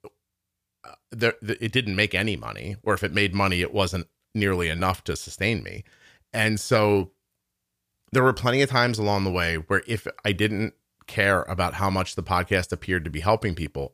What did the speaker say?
there, it didn't make any money or if it made money it wasn't nearly enough to sustain me and so there were plenty of times along the way where if i didn't Care about how much the podcast appeared to be helping people.